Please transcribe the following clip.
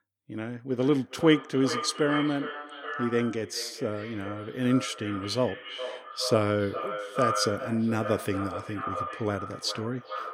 you know, with a little tweak to his experiment, he then gets, uh, you know, an interesting result. so that's a, another thing that i think we could pull out of that story.